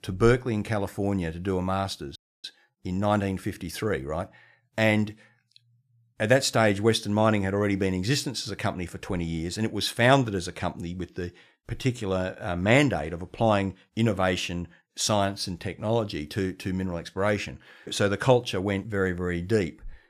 to Berkeley in California to do a master's in 1953, right? And at that stage, Western Mining had already been in existence as a company for 20 years, and it was founded as a company with the particular uh, mandate of applying innovation, science, and technology to to mineral exploration. So, the culture went very, very deep.